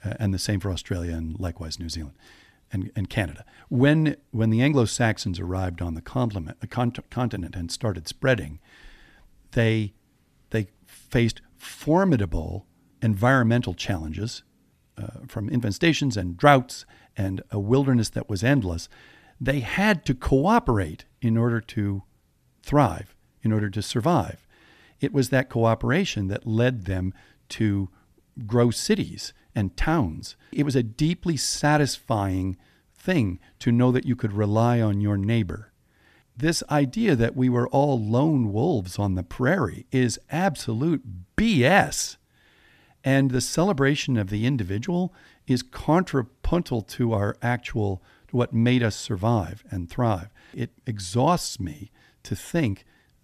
uh, and the same for Australia and likewise New Zealand and, and Canada. When, when the Anglo Saxons arrived on the continent and started spreading, they they faced formidable environmental challenges uh, from infestations and droughts and a wilderness that was endless. They had to cooperate in order to thrive, in order to survive. It was that cooperation that led them to grow cities and towns. it was a deeply satisfying thing to know that you could rely on your neighbor this idea that we were all lone wolves on the prairie is absolute bs. and the celebration of the individual is contrapuntal to our actual to what made us survive and thrive. it exhausts me to think